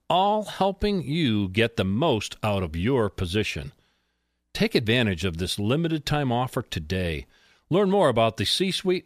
all helping you get the most out of your position. Take advantage of this limited-time offer today learn more about the c-suite